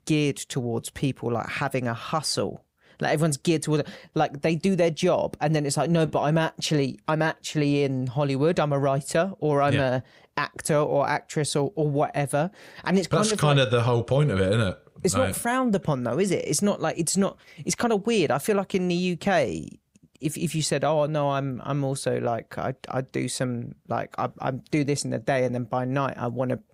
geared towards people like having a hustle. Like everyone's geared towards it. like they do their job and then it's like no but i'm actually i'm actually in hollywood i'm a writer or i'm yeah. a actor or actress or, or whatever and it's but kind that's of kind like, of the whole point of it isn't it it's like. not frowned upon though is it it's not like it's not it's kind of weird i feel like in the uk if, if you said oh no i'm i'm also like i, I do some like I, I do this in the day and then by night i want